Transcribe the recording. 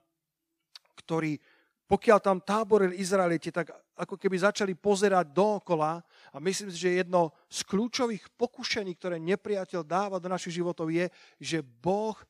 ktorý, pokiaľ tam táborili Izraelite, tak ako keby začali pozerať dookola A myslím si, že jedno z kľúčových pokušení, ktoré nepriateľ dáva do našich životov, je, že Boh